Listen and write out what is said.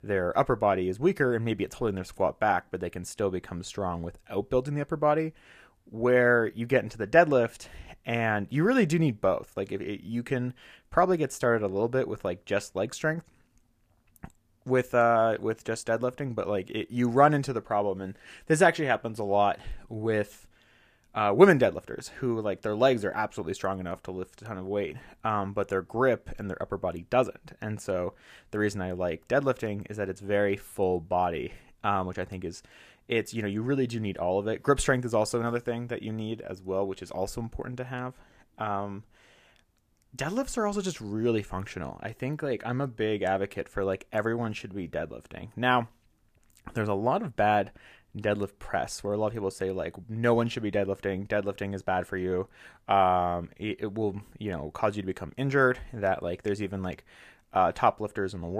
their upper body is weaker and maybe it's holding their squat back but they can still become strong without building the upper body where you get into the deadlift and you really do need both like if it, you can probably get started a little bit with like just leg strength with uh with just deadlifting but like it, you run into the problem and this actually happens a lot with uh, women deadlifters who like their legs are absolutely strong enough to lift a ton of weight um, but their grip and their upper body doesn't and so the reason i like deadlifting is that it's very full body um, which i think is it's you know you really do need all of it grip strength is also another thing that you need as well which is also important to have um, deadlifts are also just really functional i think like i'm a big advocate for like everyone should be deadlifting now there's a lot of bad deadlift press where a lot of people say like no one should be deadlifting. Deadlifting is bad for you. Um it, it will, you know, cause you to become injured. That like there's even like uh top lifters in the